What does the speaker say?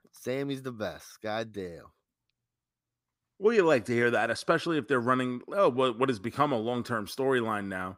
Sammy's the best God Dale. Well, you like to hear that, especially if they're running, Oh, what has become a long-term storyline now,